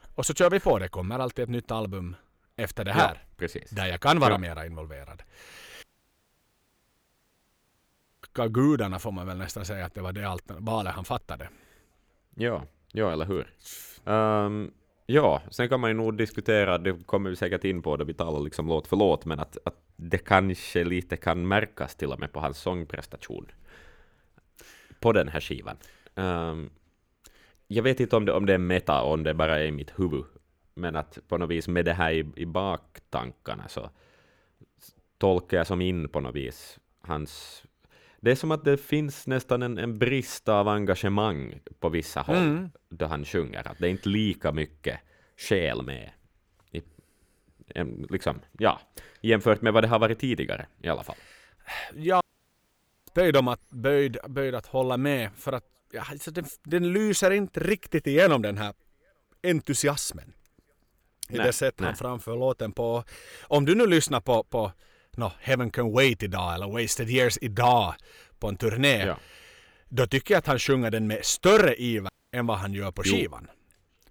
Och så kör vi på. Det kommer alltid ett nytt album efter det här, ja, där jag kan vara ja. mer involverad. Mm. tacka gudarna, får man väl nästan säga, att det var det bara altern- han fattade. Ja, ja eller hur. Um, ja, sen kan man ju nog diskutera, det kommer vi säkert in på, när vi talar låt för låt, men att, att det kanske lite kan märkas till och med på hans sångprestation. På den här skivan. Um, jag vet inte om det, om det är meta om det bara är i mitt huvud. Men att på något vis med det här i, i baktankarna så tolkar jag som in på något vis hans... Det är som att det finns nästan en, en brist av engagemang på vissa håll mm. då han sjunger. Att det är inte lika mycket själ med. I, en, liksom, ja, jämfört med vad det har varit tidigare i alla fall. Ja, faktiskt böjd att, att hålla med. För att ja, alltså den, den lyser inte riktigt igenom den här entusiasmen. I nej, det sätt han framför låten på. Om du nu lyssnar på. på no, Heaven can wait idag. Eller Wasted Years idag. På en turné. Ja. Då tycker jag att han sjunger den med större iver. Än vad han gör på skivan.